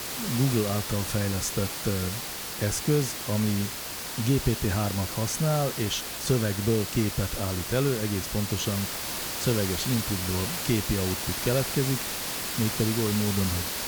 Google által fejlesztett eszköz, ami a GPT-3-at használ, és szövegből képet állít elő, egész pontosan szöveges inputból képi output keletkezik, mégpedig oly módon, hogy